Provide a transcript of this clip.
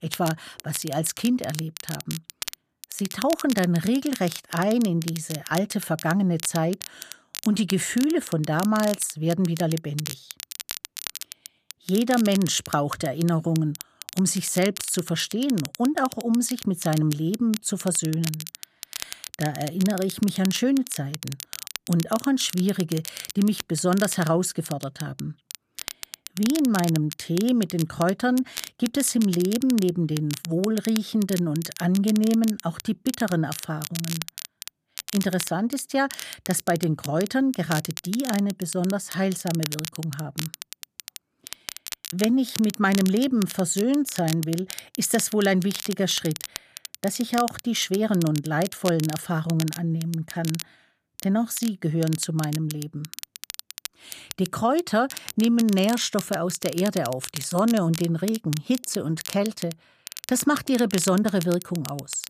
etwa was sie als Kind erlebt haben. Sie tauchen dann regelrecht ein in diese alte vergangene Zeit, und die Gefühle von damals werden wieder lebendig. Jeder Mensch braucht Erinnerungen, um sich selbst zu verstehen und auch um sich mit seinem Leben zu versöhnen. Da erinnere ich mich an schöne Zeiten und auch an schwierige, die mich besonders herausgefordert haben. Wie in meinem Tee mit den Kräutern gibt es im Leben neben den wohlriechenden und angenehmen auch die bitteren Erfahrungen. Interessant ist ja, dass bei den Kräutern gerade die eine besonders heilsame Wirkung haben. Wenn ich mit meinem Leben versöhnt sein will, ist das wohl ein wichtiger Schritt, dass ich auch die schweren und leidvollen Erfahrungen annehmen kann, denn auch sie gehören zu meinem Leben. Die Kräuter nehmen Nährstoffe aus der Erde auf, die Sonne und den Regen, Hitze und Kälte, das macht ihre besondere Wirkung aus.